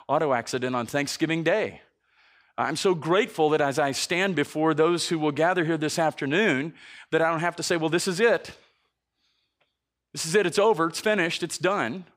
auto accident on thanksgiving day i'm so grateful that as i stand before those who will gather here this afternoon that i don't have to say well this is it this is it. It's over. It's finished. It's done.